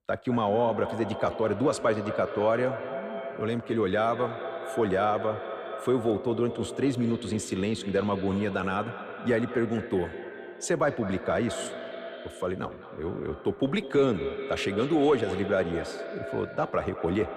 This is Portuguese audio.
aqui uma obra, fiz a dedicatória, duas páginas de dedicatória. Eu lembro que ele olhava, folhava, foi e voltou durante uns três minutos em silêncio, que me deram uma agonia danada. E aí ele perguntou: você vai publicar isso? Eu falei, não, eu estou publicando, está chegando hoje as livrarias. Ele falou, dá para recolher?